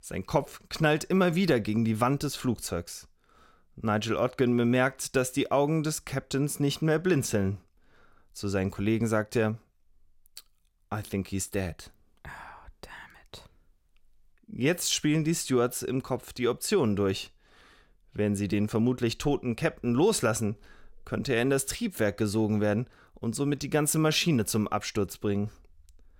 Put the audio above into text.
Sein Kopf knallt immer wieder gegen die Wand des Flugzeugs. Nigel Otgen bemerkt, dass die Augen des Kapitäns nicht mehr blinzeln. Zu seinen Kollegen sagt er I think he's dead. Oh, damn it. Jetzt spielen die Stewards im Kopf die Optionen durch. Wenn sie den vermutlich toten Kapitän loslassen, könnte er in das Triebwerk gesogen werden und somit die ganze Maschine zum Absturz bringen.